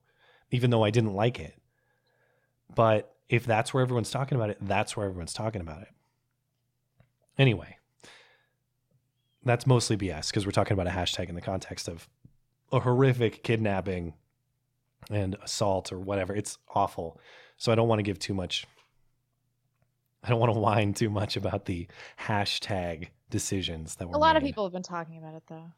even though I didn't like it. But if that's where everyone's talking about it, that's where everyone's talking about it. Anyway, that's mostly BS because we're talking about a hashtag in the context of a horrific kidnapping and assault or whatever. It's awful. So I don't want to give too much. I don't want to whine too much about the hashtag decisions that were. A lot made. of people have been talking about it, though.